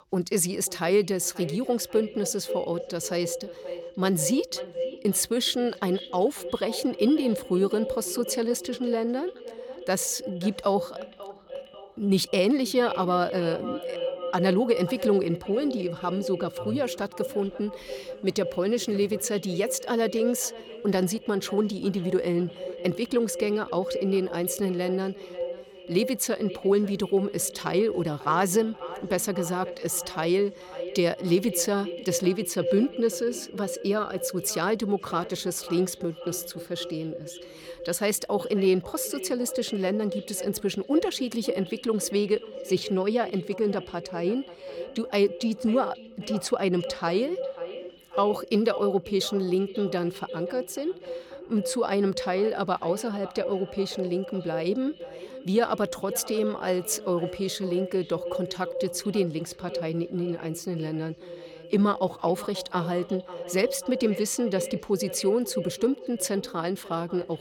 Und sie ist Teil des Regierungsbündnisses vor Ort. Das heißt, man sieht inzwischen ein Aufbrechen in den früheren postsozialistischen Ländern. Das gibt auch nicht ähnliche, aber äh, analoge Entwicklungen in Polen, die haben sogar früher stattgefunden mit der polnischen Lewica, die jetzt allerdings, und dann sieht man schon die individuellen Entwicklungsgänge auch in den einzelnen Ländern, Lewica in Polen wiederum ist Teil, oder Rasem besser gesagt, ist Teil der Lewitzer, des Lewica Bündnisses, was eher als sozialdemokratisches Linksbündnis zu verstehen ist. Das heißt, auch in den postsozialistischen Ländern gibt es inzwischen unterschiedliche Entwicklungswege sich neuer entwickelnder Parteien, die, die, nur, die zu einem Teil auch in der europäischen Linken dann verankert sind. Zu einem Teil aber außerhalb der europäischen Linken bleiben, wir aber trotzdem als Europäische Linke doch Kontakte zu den Linksparteien in den einzelnen Ländern immer auch aufrechterhalten, selbst mit dem Wissen, dass die Positionen zu bestimmten zentralen Fragen